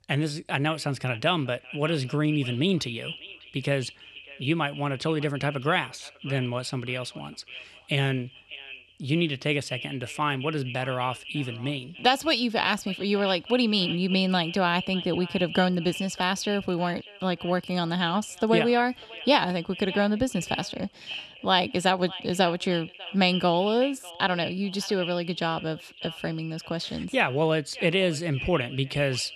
and this is, i know it sounds kind of dumb but what does green even mean to you because you might want a totally different type of grass than what somebody else wants and you need to take a second and define what does better off even mean that's what you've asked me for you were like what do you mean you mean like do i think that we could have grown the business faster if we weren't like working on the house the way yeah. we are yeah i think we could have grown the business faster like is that what is that what your main goal is i don't know you just do a really good job of, of framing those questions yeah well it's it is important because